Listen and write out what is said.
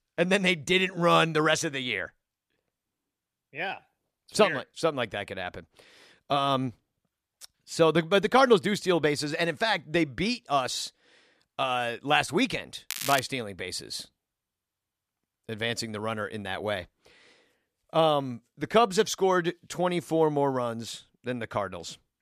and then they didn't run the rest of the year yeah something like, something like that could happen um so, the, But the Cardinals do steal bases. And in fact, they beat us uh, last weekend by stealing bases, advancing the runner in that way. Um, the Cubs have scored 24 more runs than the Cardinals.